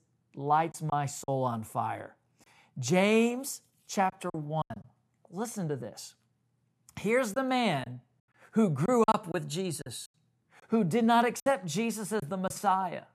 lights my soul on fire james chapter 1 listen to this here's the man who grew up with jesus who did not accept jesus as the messiah